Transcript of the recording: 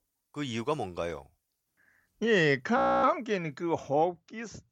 그 이유가 뭔가요? 예, 감기는 그